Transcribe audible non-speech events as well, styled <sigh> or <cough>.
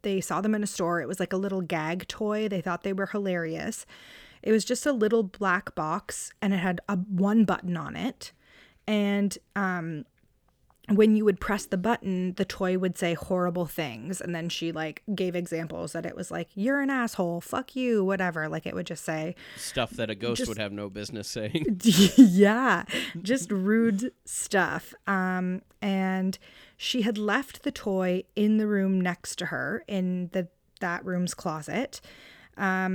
they saw them in a store it was like a little gag toy they thought they were hilarious it was just a little black box and it had a, one button on it and um when you would press the button, the toy would say horrible things. and then she like gave examples that it was like, "You're an asshole, fuck you whatever." like it would just say, stuff that a ghost just, would have no business saying, <laughs> <laughs> yeah, just rude stuff. Um, and she had left the toy in the room next to her in the that room's closet.